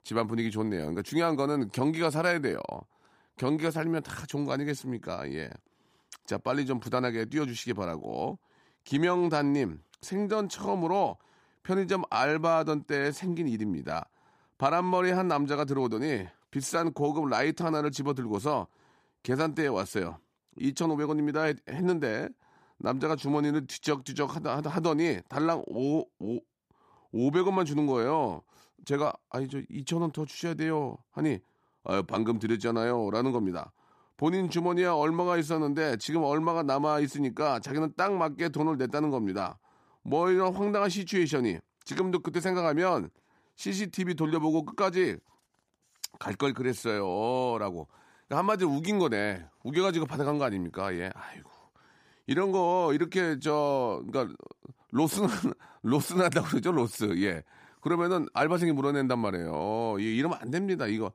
집안 분위기 좋네요. 그니까 중요한 거는 경기가 살아야 돼요. 경기가 살면 다 좋은 거 아니겠습니까? 예, 자 빨리 좀 부단하게 뛰어주시기 바라고. 김영단님 생전 처음으로 편의점 알바하던 때 생긴 일입니다. 바람 머리 한 남자가 들어오더니. 비싼 고급 라이터 하나를 집어들고서 계산 대에 왔어요. 2,500원입니다. 했는데, 남자가 주머니를 뒤적뒤적 하더니, 달랑 오, 오, 500원만 주는 거예요. 제가, 아니, 저 2,000원 더 주셔야 돼요. 하니, 방금 드렸잖아요. 라는 겁니다. 본인 주머니에 얼마가 있었는데, 지금 얼마가 남아있으니까, 자기는 딱 맞게 돈을 냈다는 겁니다. 뭐 이런 황당한 시츄에이션이 지금도 그때 생각하면, CCTV 돌려보고 끝까지, 갈걸 그랬어요. 어, 라고. 그러니까 한마디로 우긴 거네. 우겨가지고 받아간 거 아닙니까? 예. 아이고. 이런 거, 이렇게, 저, 그니까, 로스, 로스 난다고 그러죠? 로스. 예. 그러면은, 알바생이 물어낸단 말이에요. 어, 예. 이러면 안 됩니다. 이거.